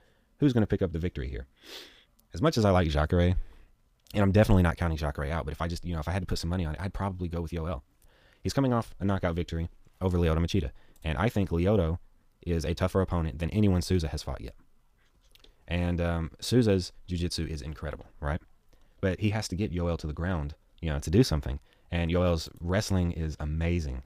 who's going to pick up the victory here? As much as I like Jacare, and I'm definitely not counting Jacare out. But if I just, you know, if I had to put some money on it, I'd probably go with Yoel. He's coming off a knockout victory. Over Lyoto Machida, and I think Lyoto is a tougher opponent than anyone Souza has fought yet. And um, Souza's jiu-jitsu is incredible, right? But he has to get Yoel to the ground, you know, to do something. And Yoel's wrestling is amazing.